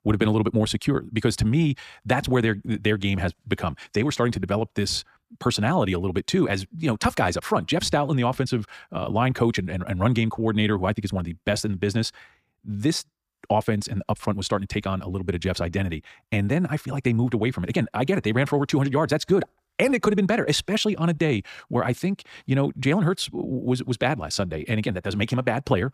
would have been a little bit more secure because to me, that's where their their game has become. They were starting to develop this personality a little bit too, as you know, tough guys up front. Jeff Stoutland, the offensive uh line coach and, and and run game coordinator, who I think is one of the best in the business, this offense and up front was starting to take on a little bit of Jeff's identity. And then I feel like they moved away from it. Again, I get it. They ran for over two hundred yards. That's good and it could have been better especially on a day where i think you know jalen hurts was was bad last sunday and again that doesn't make him a bad player